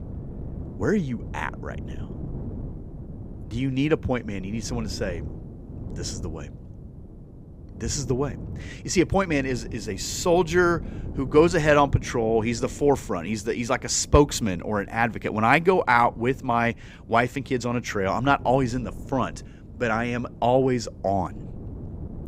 where are you at right now? Do you need a point man? You need someone to say, this is the way this is the way you see a point man is is a soldier who goes ahead on patrol he 's the forefront he's he 's he's like a spokesman or an advocate When I go out with my wife and kids on a trail i 'm not always in the front, but I am always on